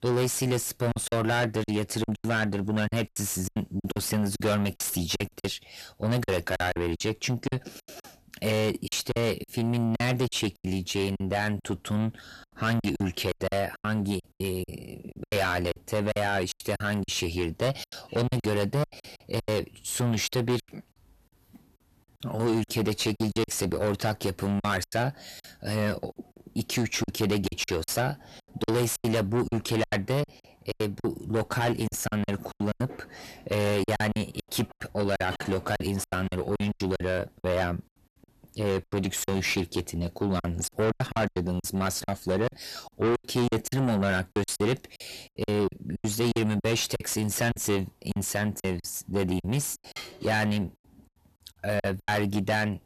sponsorlardır, yatırımcılardır. Bunların hepsi sizin bu dosyanızı görmek isteyecektir. Ona göre karar verecek. Çünkü e, işte filmin nerede çekileceğinden tutun, hangi ülkede, hangi e, eyalette veya işte hangi şehirde, ona göre de e, sonuçta bir o ülkede çekilecekse bir ortak yapım varsa. E, 2-3 ülkede geçiyorsa, dolayısıyla bu ülkelerde e, bu lokal insanları kullanıp, e, yani ekip olarak lokal insanları oyuncuları veya e, prodüksiyon şirketine kullandınız. Orada harcadığınız masrafları o ülkeye yatırım olarak gösterip yüzde 25 tax incentive incentives dediğimiz, yani e, vergiden